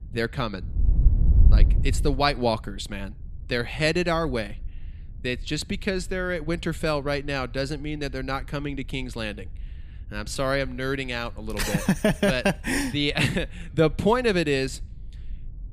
they're coming. Like it's the White Walkers, man. They're headed our way. It's just because they're at Winterfell right now doesn't mean that they're not coming to King's Landing. And I'm sorry, I'm nerding out a little bit, but the the point of it is